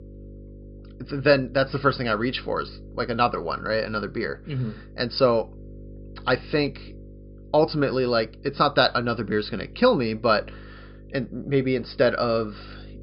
then that's the first thing i reach for is like another one right another beer mm-hmm. and so i think ultimately like it's not that another beer is gonna kill me but and maybe instead of